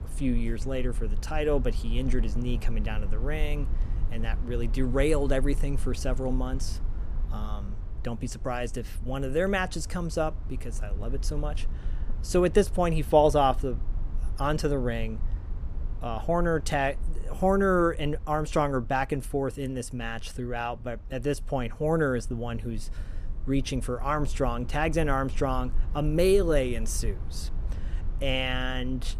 a few years later for the title, but he injured his knee coming down to the ring, and that really derailed everything for several months. Um, don't be surprised if one of their matches comes up because I love it so much. So at this point, he falls off the onto the ring. Uh, Horner, Ta- Horner and Armstrong are back and forth in this match throughout, but at this point, Horner is the one who's Reaching for Armstrong, tags in Armstrong, a melee ensues, and